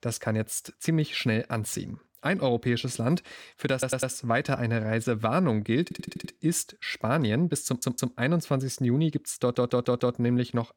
Das kann jetzt ziemlich schnell anziehen. Ein europäisches Land, für das weiter eine Reisewarnung gilt, ist Spanien. Bis zum 21. Juni gibt es dort nämlich noch